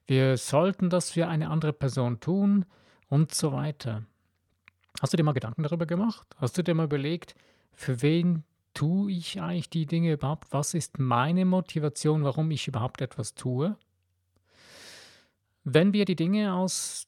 wir sollten das für eine andere Person tun und so weiter. Hast du dir mal Gedanken darüber gemacht? Hast du dir mal überlegt, für wen tue ich eigentlich die Dinge überhaupt? Was ist meine Motivation, warum ich überhaupt etwas tue? Wenn wir die Dinge aus,